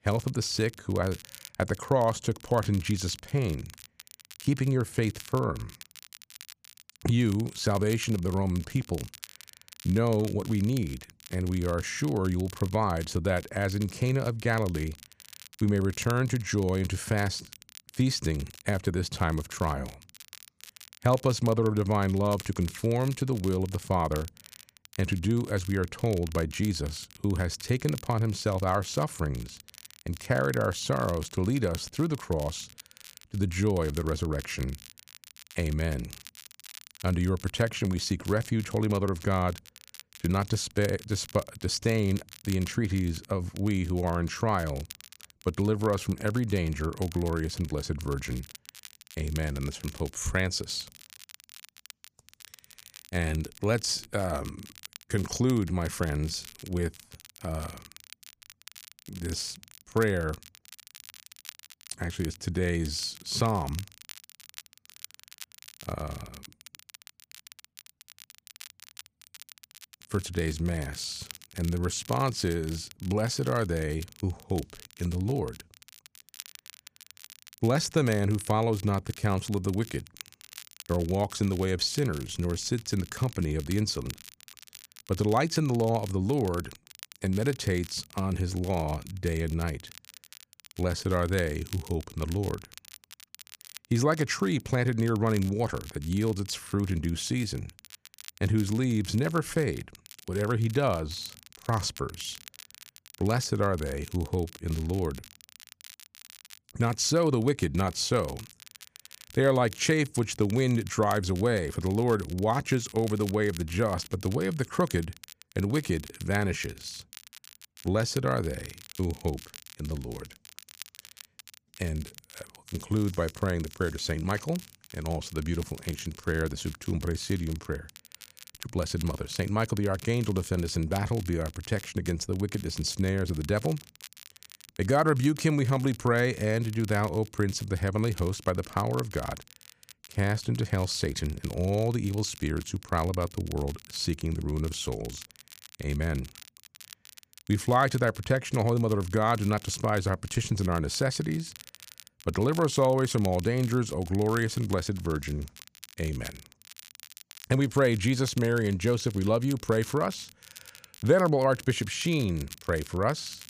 health of the sick who at the cross took part in Jesus' pain, keeping your faith firm. You, salvation of the Roman people, Know what we need, and we are sure you will provide so that, as in Cana of Galilee, we may return to joy and to fast, feasting after this time of trial. Help us, Mother of Divine Love, to conform to the will of the Father and to do as we are told by Jesus, who has taken upon himself our sufferings and carried our sorrows to lead us through the cross to the joy of the resurrection. Amen. Under your protection, we seek refuge, Holy Mother of God. Do not dispa- dispa- disdain the entreaties of we who are in trial, but deliver us from every danger, O glorious and blessed Virgin. Amen. And that's from Pope Francis. And let's um, conclude, my friends, with uh, this prayer. Actually, it's today's psalm. Uh, For today's mass, and the response is, "Blessed are they who hope in the Lord." Blessed the man who follows not the counsel of the wicked, nor walks in the way of sinners, nor sits in the company of the insolent, but delights in the law of the Lord, and meditates on his law day and night. Blessed are they who hope in the Lord. He's like a tree planted near running water that yields its fruit in due season, and whose leaves never fade. Whatever he does prospers. Blessed are they who hope in the Lord. Not so the wicked, not so. They are like chaff which the wind drives away, for the Lord watches over the way of the just, but the way of the crooked and wicked vanishes. Blessed are they who hope in the Lord. And I will conclude by praying the prayer to Saint Michael, and also the beautiful ancient prayer, the Subtum Presidium Prayer. To Blessed Mother, St. Michael the Archangel, defend us in battle, be our protection against the wickedness and snares of the devil. May God rebuke him, we humbly pray, and do thou, O Prince of the heavenly host, by the power of God, cast into hell Satan and all the evil spirits who prowl about the world seeking the ruin of souls. Amen. We fly to thy protection, O Holy Mother of God. Do not despise our petitions and our necessities, but deliver us always from all dangers, O glorious and blessed Virgin. Amen. And we pray, Jesus, Mary, and Joseph, we love you. Pray for us. Venerable Archbishop Sheen, pray for us.